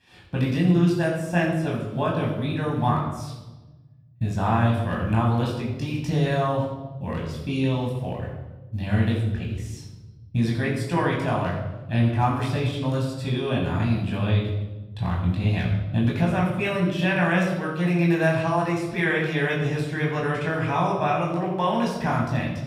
but he didn't lose that sense of what a reader wants. his eye for novelistic detail, or his feel for narrative pace. He's a great storyteller and conversationalist too, and I enjoyed. Talking to him. And because I'm feeling generous, we're getting into that holiday spirit here at the History of Literature. How about a little bonus content?